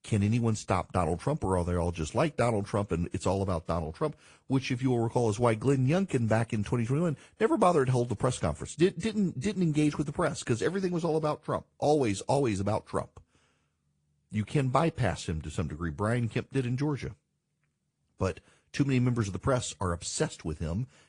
can anyone stop Donald Trump or are they all just like Donald Trump and it's all about Donald Trump? Which, if you will recall, is why Glenn Youngkin back in 2021 never bothered to hold the press conference, did, didn't, didn't engage with the press because everything was all about Trump. Always, always about Trump. You can bypass him to some degree. Brian Kemp did in Georgia. But too many members of the press are obsessed with him.